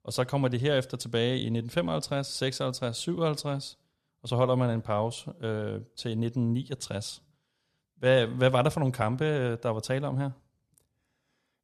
Og så kommer de herefter tilbage i 1955, 56, 57, og så holder man en pause øh, til 1969. Hvad, hvad var der for nogle kampe, der var tale om her?